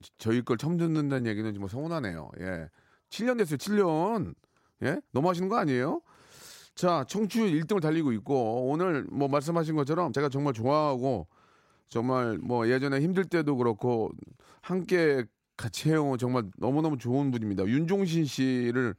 저희 걸 처음 듣는다는 얘기는 좀성운하네요 뭐 예. 7년 됐어요. 7년. 예? 너무 하시는 거 아니에요? 자, 청춘 1등을 달리고 있고, 오늘 뭐 말씀하신 것처럼 제가 정말 좋아하고, 정말 뭐 예전에 힘들 때도 그렇고 함께 같이 해온 정말 너무너무 좋은 분입니다. 윤종신 씨를